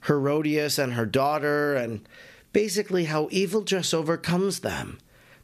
herodias and her daughter and Basically, how evil just overcomes them,